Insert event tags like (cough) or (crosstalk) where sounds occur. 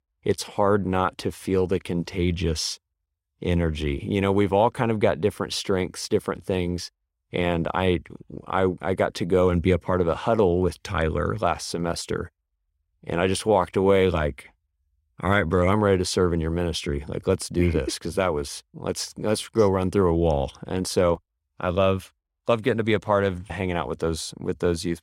it's hard not to feel the contagious energy. You know, we've all kind of got different strengths, different things. And I, I, I, got to go and be a part of a huddle with Tyler last semester, and I just walked away like, "All right, bro, I'm ready to serve in your ministry. Like, let's do this, because (laughs) that was let's let's go run through a wall." And so, I love love getting to be a part of hanging out with those with those youth